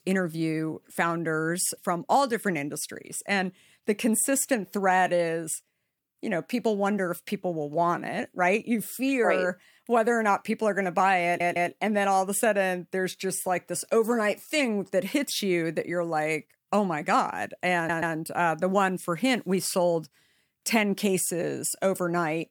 interview founders from all different industries. And the consistent thread is, you know, people wonder if people will want it, right? You fear right. whether or not people are going to buy it, and then all of a sudden, there's just like this overnight thing that hits you that you're like, oh my god! And uh, the one for hint, we sold. Ten cases overnight